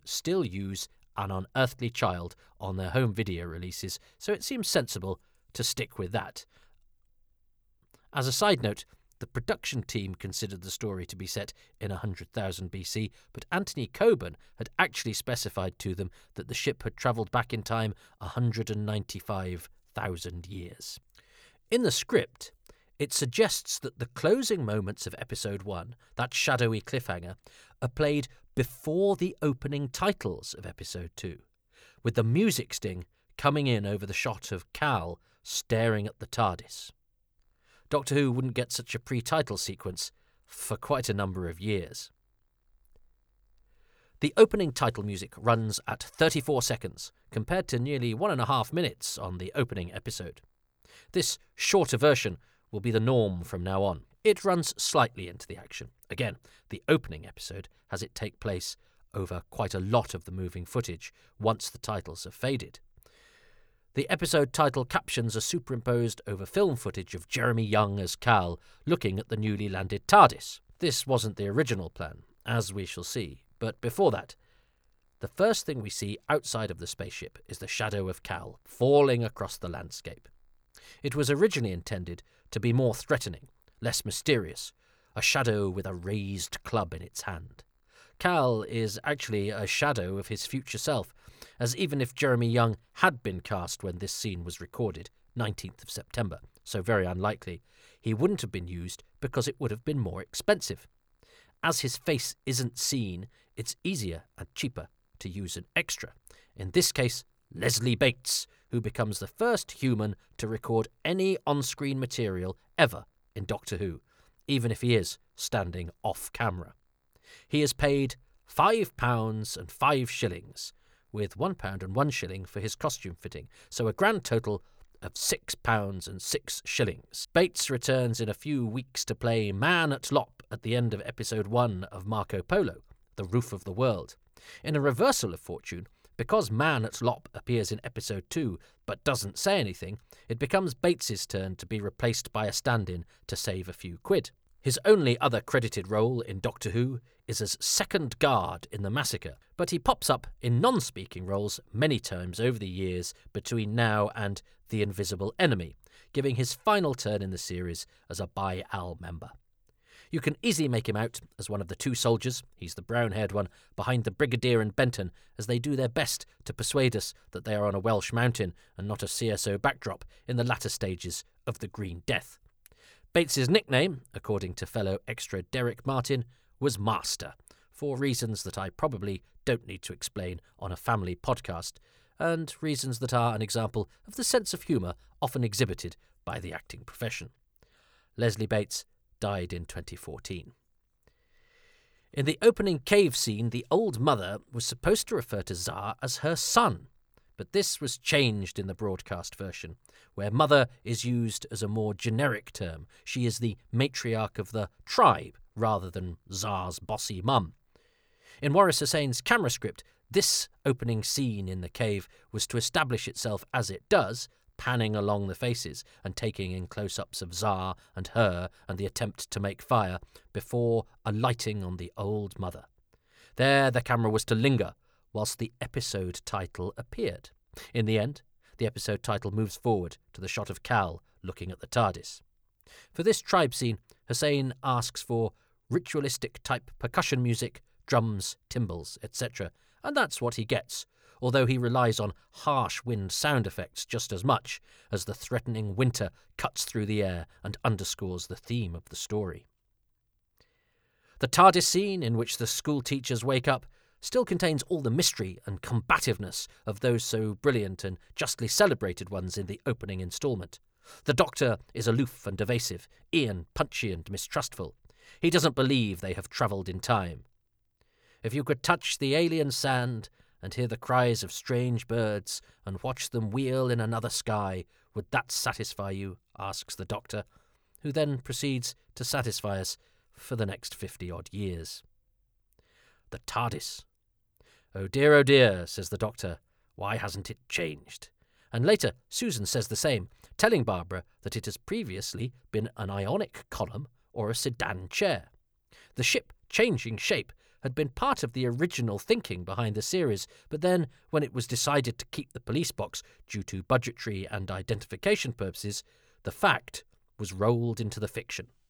still use An Unearthly Child on their home video releases, so it seems sensible to stick with that. As a side note, the production team considered the story to be set in 100,000 BC, but Anthony Coburn had actually specified to them that the ship had travelled back in time 195,000 years. In the script, it suggests that the closing moments of Episode 1, that shadowy cliffhanger, are played before the opening titles of Episode 2, with the music sting coming in over the shot of Cal staring at the TARDIS. Doctor Who wouldn't get such a pre title sequence for quite a number of years. The opening title music runs at 34 seconds, compared to nearly one and a half minutes on the opening episode. This shorter version Will be the norm from now on. It runs slightly into the action. Again, the opening episode has it take place over quite a lot of the moving footage once the titles have faded. The episode title captions are superimposed over film footage of Jeremy Young as Cal looking at the newly landed TARDIS. This wasn't the original plan, as we shall see, but before that, the first thing we see outside of the spaceship is the shadow of Cal falling across the landscape. It was originally intended to be more threatening, less mysterious, a shadow with a raised club in its hand. Cal is actually a shadow of his future self, as even if Jeremy Young had been cast when this scene was recorded, nineteenth of September, so very unlikely, he wouldn't have been used because it would have been more expensive. As his face isn't seen, it's easier and cheaper to use an extra. In this case, Leslie Bates who becomes the first human to record any on-screen material ever in doctor who even if he is standing off camera he is paid 5 pounds and 5 shillings with 1 pound and 1 shilling for his costume fitting so a grand total of 6 pounds and 6 shillings Bates returns in a few weeks to play man at lop at the end of episode 1 of marco polo the roof of the world in a reversal of fortune because man at lop appears in episode 2 but doesn't say anything it becomes bates' turn to be replaced by a stand-in to save a few quid his only other credited role in doctor who is as second guard in the massacre but he pops up in non-speaking roles many times over the years between now and the invisible enemy giving his final turn in the series as a by-al member you can easily make him out as one of the two soldiers he's the brown-haired one behind the brigadier and benton as they do their best to persuade us that they are on a welsh mountain and not a cso backdrop in the latter stages of the green death bates's nickname according to fellow extra derek martin was master for reasons that i probably don't need to explain on a family podcast and reasons that are an example of the sense of humour often exhibited by the acting profession leslie bates Died in 2014. In the opening cave scene, the old mother was supposed to refer to Tsar as her son, but this was changed in the broadcast version, where mother is used as a more generic term. She is the matriarch of the tribe rather than Tsar's bossy mum. In Waris Hussain's camera script, this opening scene in the cave was to establish itself as it does panning along the faces and taking in close-ups of Zara and her and the attempt to make fire before alighting on the old mother there the camera was to linger whilst the episode title appeared in the end the episode title moves forward to the shot of kal looking at the tardis for this tribe scene hussein asks for ritualistic type percussion music drums timbals etc and that's what he gets although he relies on harsh wind sound effects just as much as the threatening winter cuts through the air and underscores the theme of the story. The TARDIS scene in which the school teachers wake up still contains all the mystery and combativeness of those so brilliant and justly celebrated ones in the opening instalment. The doctor is aloof and evasive, Ian punchy and mistrustful. He doesn't believe they have travelled in time. If you could touch the alien sand, and hear the cries of strange birds and watch them wheel in another sky, would that satisfy you? asks the doctor, who then proceeds to satisfy us for the next fifty odd years. The TARDIS. Oh dear, oh dear, says the doctor, why hasn't it changed? And later Susan says the same, telling Barbara that it has previously been an Ionic column or a sedan chair. The ship changing shape. Had been part of the original thinking behind the series, but then when it was decided to keep the police box due to budgetary and identification purposes, the fact was rolled into the fiction.